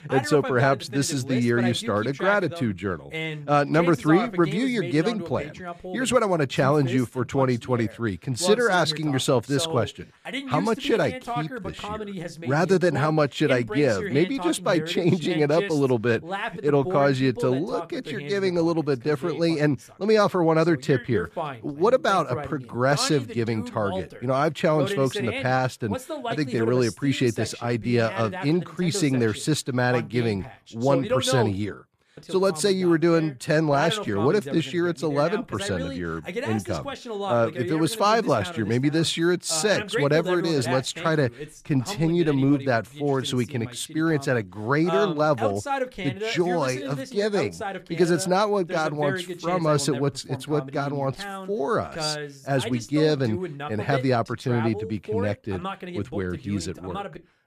And so perhaps this is the year you start a gratitude journal. Uh, number three, review your giving plan. Here's what I want to challenge you for 2023 Consider asking yourself this question How much should I keep this year? Rather than how much should I give? Maybe just by changing it up a little bit, it'll cause you to look at your giving a little bit differently. And let me offer one other tip here. What about a progressive giving target? You know, I've challenged folks in the past, and I think they really appreciate this idea of increasing their systematic giving 1% a year. So let's say you were doing 10 last year. What if this year it's 11% of your income? Uh, if it was five last year, maybe this year it's six, whatever it is, let's try to continue to move that forward so we can experience at a greater level the joy of giving. Because it's not what God wants from us, it's what God wants for us as we give and, and have the opportunity to be connected with where He's at work.